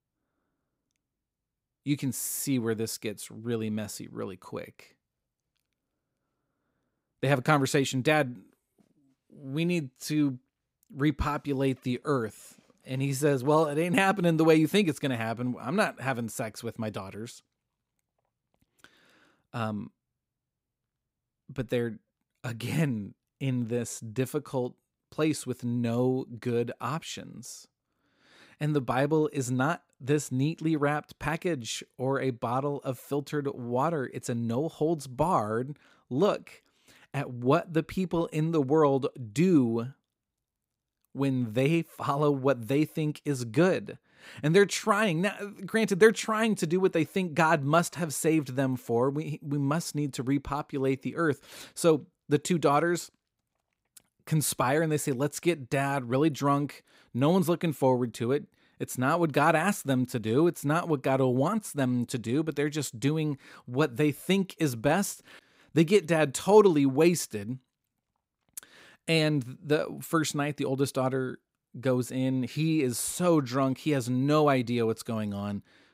You can see where this gets really messy really quick. They have a conversation. Dad, we need to repopulate the earth. And he says, Well, it ain't happening the way you think it's gonna happen. I'm not having sex with my daughters. Um, but they're again. In this difficult place with no good options. And the Bible is not this neatly wrapped package or a bottle of filtered water. It's a no-holds barred look at what the people in the world do when they follow what they think is good. And they're trying now, granted, they're trying to do what they think God must have saved them for. We we must need to repopulate the earth. So the two daughters conspire and they say let's get dad really drunk no one's looking forward to it it's not what god asked them to do it's not what god wants them to do but they're just doing what they think is best they get dad totally wasted and the first night the oldest daughter goes in he is so drunk he has no idea what's going on